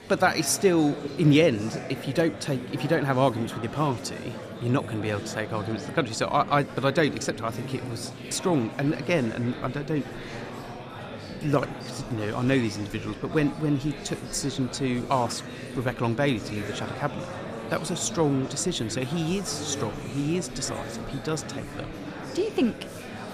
But that is still, in the end, if you don't take, if you don't have arguments with your party, you're not going to be able to take arguments with the country. So, I, I, but I don't accept. It. I think it was strong. And again, and I don't like, you know, I know these individuals, but when, when he took the decision to ask Rebecca Long Bailey to leave the Shadow Cabinet, that was a strong decision. So he is strong. He is decisive. He does take them. Do you think?